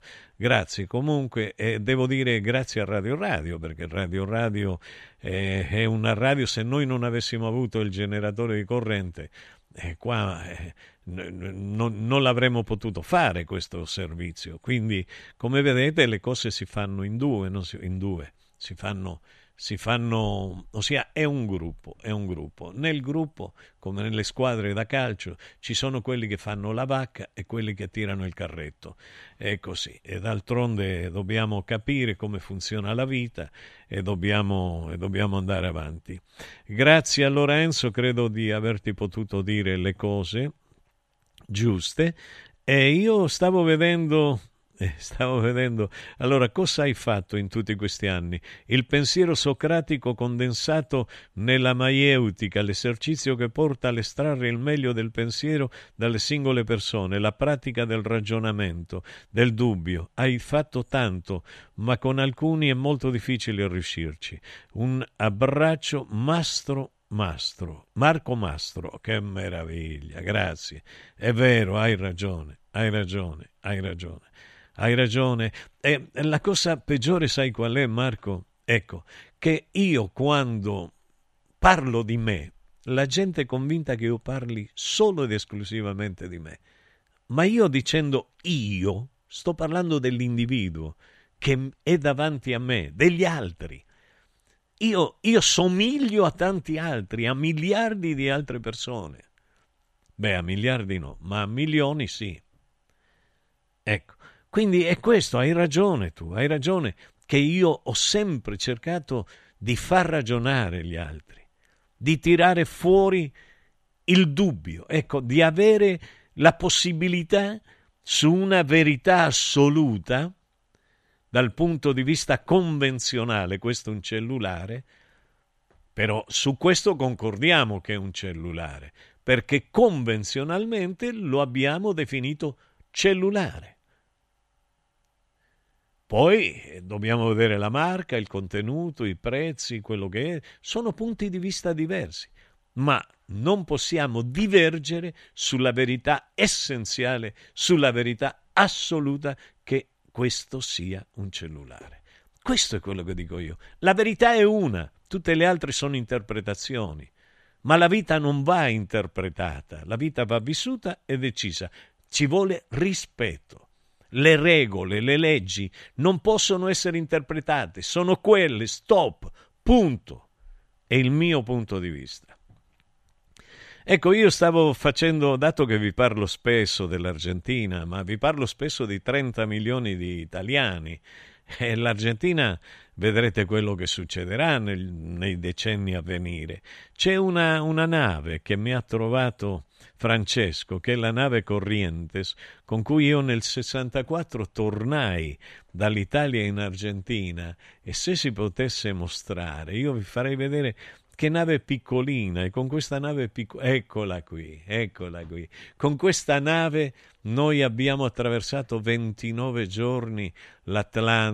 Grazie comunque e eh, devo dire grazie a Radio Radio, perché Radio Radio eh, è una radio, se noi non avessimo avuto il generatore di corrente, eh, qua... Eh, non, non l'avremmo potuto fare questo servizio quindi, come vedete, le cose si fanno in due: non si, in due. Si, fanno, si fanno, ossia, è un, gruppo, è un gruppo. Nel gruppo, come nelle squadre da calcio, ci sono quelli che fanno la vacca e quelli che tirano il carretto. È così. E d'altronde dobbiamo capire come funziona la vita e dobbiamo, e dobbiamo andare avanti. Grazie a Lorenzo, credo di averti potuto dire le cose. Giuste, e io stavo vedendo, stavo vedendo, allora, cosa hai fatto in tutti questi anni? Il pensiero socratico condensato nella maieutica, l'esercizio che porta all'estrarre il meglio del pensiero dalle singole persone, la pratica del ragionamento, del dubbio. Hai fatto tanto, ma con alcuni è molto difficile riuscirci. Un abbraccio mastro Mastro, Marco Mastro, che meraviglia, grazie. È vero, hai ragione, hai ragione, hai ragione, hai ragione. E la cosa peggiore, sai qual è, Marco? Ecco, che io quando parlo di me, la gente è convinta che io parli solo ed esclusivamente di me. Ma io dicendo io, sto parlando dell'individuo che è davanti a me, degli altri. Io, io somiglio a tanti altri, a miliardi di altre persone. Beh, a miliardi no, ma a milioni sì. Ecco, quindi è questo, hai ragione tu, hai ragione che io ho sempre cercato di far ragionare gli altri, di tirare fuori il dubbio, ecco, di avere la possibilità su una verità assoluta. Dal punto di vista convenzionale, questo è un cellulare, però su questo concordiamo che è un cellulare, perché convenzionalmente lo abbiamo definito cellulare. Poi dobbiamo vedere la marca, il contenuto, i prezzi, quello che è, sono punti di vista diversi, ma non possiamo divergere sulla verità essenziale, sulla verità assoluta che è. Questo sia un cellulare. Questo è quello che dico io. La verità è una, tutte le altre sono interpretazioni. Ma la vita non va interpretata, la vita va vissuta e decisa. Ci vuole rispetto. Le regole, le leggi non possono essere interpretate, sono quelle. Stop, punto. È il mio punto di vista. Ecco, io stavo facendo, dato che vi parlo spesso dell'Argentina, ma vi parlo spesso di 30 milioni di italiani, e l'Argentina vedrete quello che succederà nel, nei decenni a venire. C'è una, una nave che mi ha trovato Francesco, che è la nave Corrientes, con cui io nel 64 tornai dall'Italia in Argentina, e se si potesse mostrare, io vi farei vedere. Che nave piccolina e con questa nave piccola, eccola qui, eccola qui. Con questa nave noi abbiamo attraversato 29 giorni